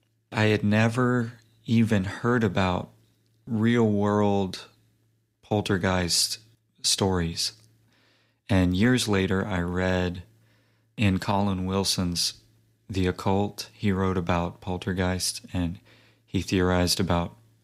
i had never even heard about real world poltergeist stories and years later i read in colin wilson's the occult he wrote about poltergeist and he theorized about